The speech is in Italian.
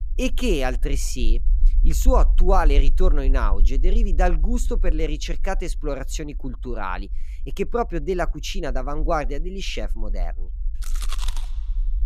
e che altresì il suo attuale ritorno in auge derivi dal gusto per le ricercate esplorazioni culturali e che proprio della cucina d'avanguardia degli chef moderni.